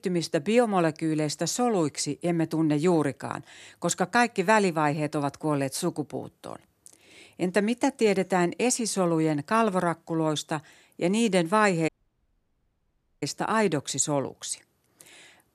biomolekyyleistä soluiksi emme tunne juurikaan, koska kaikki välivaiheet ovat kuolleet sukupuuttoon. Entä mitä tiedetään esisolujen kalvorakkuloista ja niiden vaiheista aidoksi soluksi?